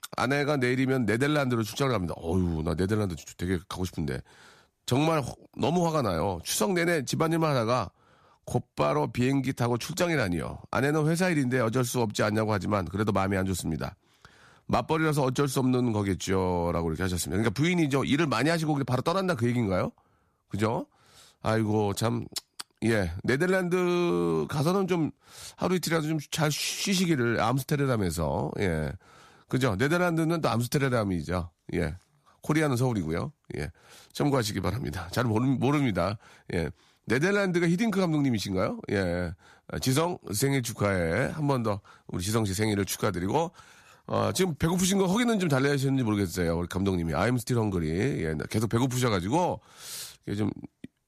아내가 내일이면 네덜란드로 출장을 갑니다 어휴 나 네덜란드 되게 가고 싶은데 정말 호, 너무 화가 나요 추석 내내 집안일만 하다가 곧바로 비행기 타고 출장이라니요 아내는 회사일인데 어쩔 수 없지 않냐고 하지만 그래도 마음이 안 좋습니다 맞벌이라서 어쩔 수 없는 거겠죠 라고 이렇게 하셨습니다 그러니까 부인이죠 일을 많이 하시고 바로 떠난다 그얘긴가요 그죠? 아이고 참... 예. 네덜란드 가서는 좀 하루 이틀이라도 좀잘 쉬시기를 암스테르담에서 예. 그죠? 네덜란드는또암스테르담이죠 예. 코리아는 서울이고요. 예. 참고하시기 바랍니다. 잘 모릅니다. 예. 네덜란드가 히딩크 감독님이신가요? 예. 지성 생일 축하해. 한번더 우리 지성 씨 생일을 축하드리고, 어, 지금 배고프신 거 허기는 좀 달래하셨는지 모르겠어요. 우리 감독님이. 아이엠스 i l l h 예. 계속 배고프셔가지고, 예, 좀.